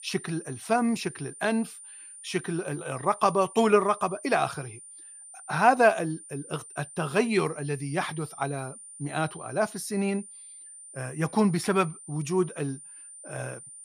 الفم، شكل الانف، شكل الرقبه، طول الرقبه الى اخره. هذا التغير الذي يحدث على مئات والاف السنين يكون بسبب وجود